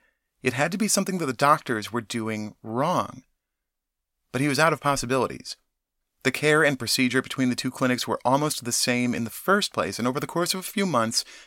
it had to be something that the doctors were doing wrong. But he was out of possibilities. The care and procedure between the two clinics were almost the same in the first place, and over the course of a few months,